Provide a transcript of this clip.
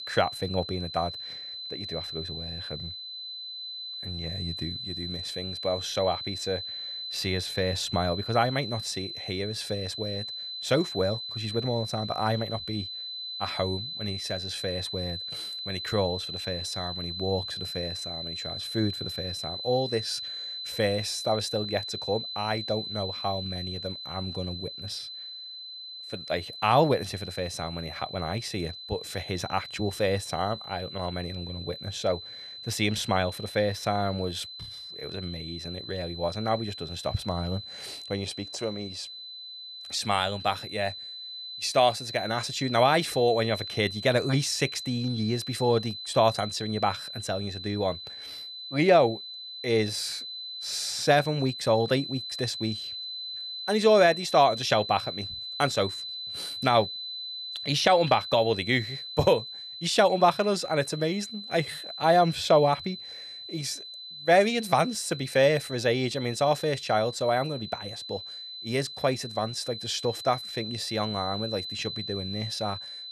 crap thing of being a dad, that you do have to go to work. And, and yeah, you do you do miss things. But I was so happy to. See his face smile because I might not see hear his face word. Soph will, because she's with him all the time, but I might not be at home when he says his first word, when he crawls for the first time, when he walks for the first time, when he tries food for the first time. All this first that was still yet to come, I don't know how many of them I'm going to witness. For, like, I'll witness it for the first time when, he ha- when I see it but for his actual first time I don't know how many of them I'm going to witness so to see him smile for the first time was pff, it was amazing it really was and now he just doesn't stop smiling when you speak to him he's smiling back at you he started to get an attitude now I thought when you have a kid you get at least 16 years before they start answering you back and telling you to do one Leo is 7 weeks old 8 weeks this week and he's already started to shout back at me and so now he's shouting back, God, what But he's shouting back at us, and it's amazing. I, I am so happy. He's very advanced, to be fair, for his age. I mean, it's our first child, so I am going to be biased, but he is quite advanced. Like the stuff that I think you see online, with like they should be doing this, are uh,